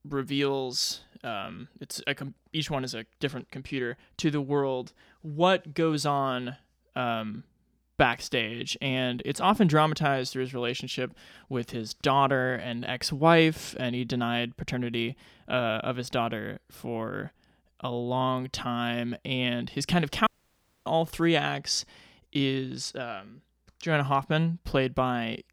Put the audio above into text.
reveals um it's a com- each one is a different computer to the world what goes on um backstage and it's often dramatized through his relationship with his daughter and ex-wife and he denied paternity uh, of his daughter for a long time and his kind of counterpart all three acts is um, Joanna Hoffman played by